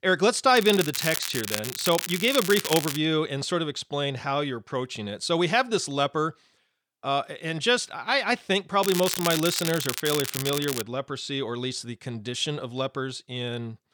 Eric, let's dive into the text here then. So, you gave a brief overview and sort of explained how you're approaching it. So, we have this leper. Uh, and just, I, I think probably most of my listeners are fairly familiar with leprosy, or at least the condition of lepers in